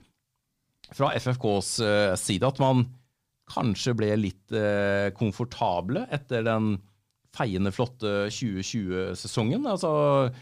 fra FFKs side, at man kanskje ble litt komfortable etter den feiende flotte 2020-sesongen. altså